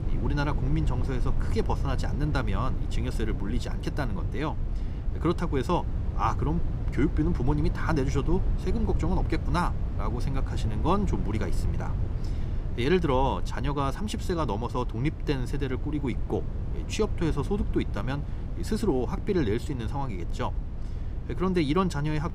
우리나라 국민 정서에서 크게 벗어나지 않는다면 증여세를 물리지 않겠다는 건데요. 그렇다고 해서 아, 그럼 교육비는 부모님이 다내 주셔도 세금 걱정은 없겠구나라고 생각하시는 건좀 무리가 있습니다. 예를 들어 자녀가 30세가 넘어서 독립된 세대를 꾸리고 있고 취업도 해서 소득도 있다면 스스로 학비를 낼수 있는 상황이겠죠. 그런데 이런 자녀의